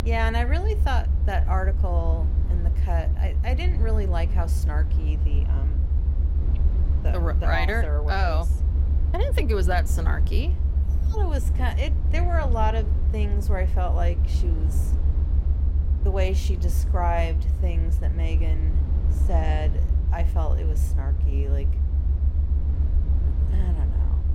yeah, and I really thought that article in the cut. I, I didn't really like how snarky the um the, the writer the author was. Oh. I didn't think it was that snarky. It was kind of, It there were a lot of things where I felt like she was the way she described things that Megan said. I felt it was snarky. Like I don't know.